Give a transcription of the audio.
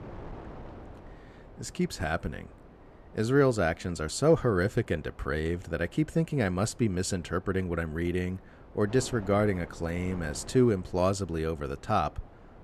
This keeps happening. Israel's actions are so horrific and depraved that I keep thinking I must be misinterpreting what I'm reading or disregarding a claim as too implausibly over the top,